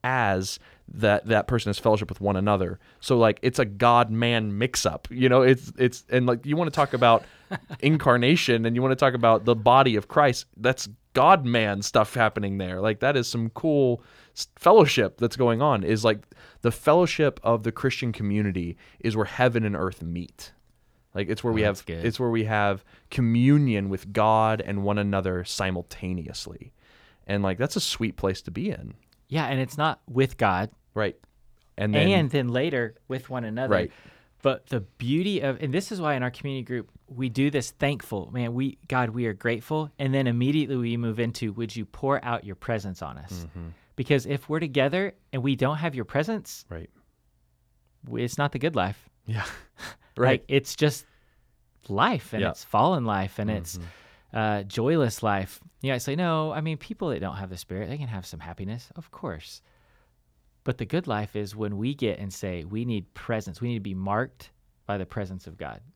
as that, that person has fellowship with one another. So like it's a God man mix up. You know, it's it's and like you want to talk about incarnation and you want to talk about the body of Christ. That's God man stuff happening there. Like that is some cool fellowship that's going on. Is like the fellowship of the Christian community is where heaven and earth meet. Like it's where yeah, we have, it's where we have communion with God and one another simultaneously. And like, that's a sweet place to be in. Yeah. And it's not with God. Right. And then, and then later with one another. Right. But the beauty of, and this is why in our community group, we do this thankful, man, we, God, we are grateful. And then immediately we move into, would you pour out your presence on us? Mm-hmm. Because if we're together and we don't have your presence, right, it's not the good life. Yeah. Right. like it's just life and yep. it's fallen life and mm-hmm. it's uh, joyless life. Yeah. I say, no, I mean, people that don't have the spirit, they can have some happiness, of course. But the good life is when we get and say, we need presence. We need to be marked by the presence of God.